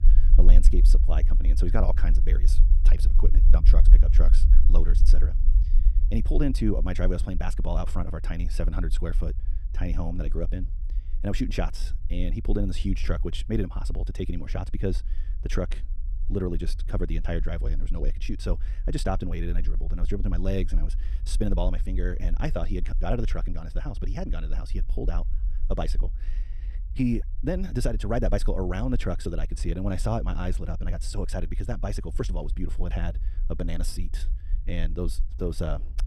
a landscape supply company and so he's got all kinds of various types of equipment, dump trucks, pickup trucks, loaders, etc. And he pulled into my driveway. I was playing basketball out front of our tiny 700 square foot tiny home that I grew up in. And I was shooting shots. And he pulled in in this huge truck, which made it impossible to take any more shots because the truck literally just covered the entire driveway and there was no way I could shoot. So I just stopped and waited and I dribbled. And I was dribbling through my legs and I was spinning the ball on my finger. And I thought he had got out of the truck and gone into the house, but he hadn't gone into the house. He had pulled out. A bicycle. He then decided to ride that bicycle around the truck so that I could see it. And when I saw it, my eyes lit up, and I got so excited because that bicycle, first of all, was beautiful. It had a banana seat and those those uh,